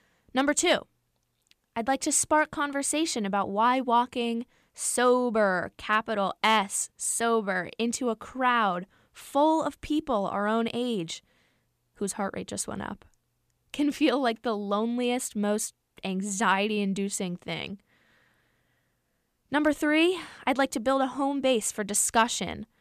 Number two, I'd like to spark conversation about why walking sober, capital S, sober, into a crowd full of people our own age whose heart rate just went up can feel like the loneliest, most anxiety inducing thing. Number three, I'd like to build a home base for discussion